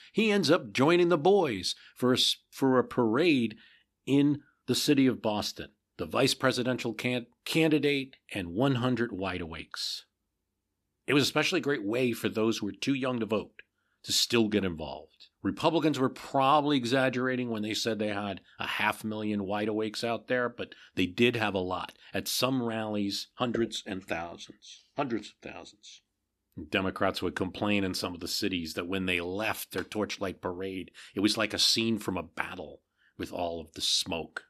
he ends up joining the boys for a, for a parade in the city of Boston. The vice presidential candidate and 100 wide awakes. It was especially a great way for those who were too young to vote to still get involved. Republicans were probably exaggerating when they said they had a half million wide awakes out there, but they did have a lot. At some rallies, hundreds and thousands, hundreds of thousands democrats would complain in some of the cities that when they left their torchlight parade it was like a scene from a battle with all of the smoke.